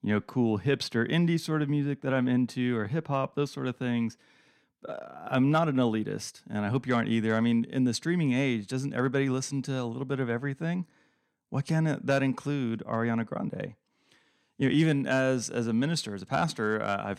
know, cool hipster indie sort of music that I'm into or hip hop, those sort of things. But I'm not an elitist, and I hope you aren't either. I mean, in the streaming age, doesn't everybody listen to a little bit of everything? What can that include Ariana Grande? You know even as, as a minister, as a pastor, uh, I